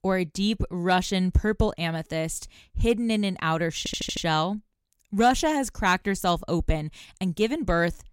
or a deep Russian purple amethyst hidden in an outer shell, Russia has cracked herself open and given birth